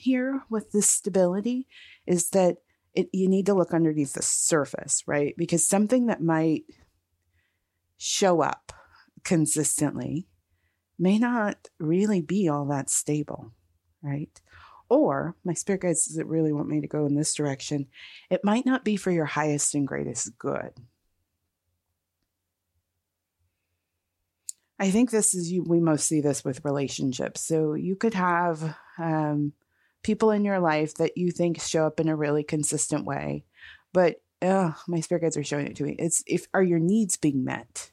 here with this stability is that it, you need to look underneath the surface right because something that might show up consistently may not really be all that stable right or my spirit guides does it really want me to go in this direction it might not be for your highest and greatest good. I think this is we most see this with relationships. So you could have um people in your life that you think show up in a really consistent way, but uh, my spirit guides are showing it to me. It's if are your needs being met?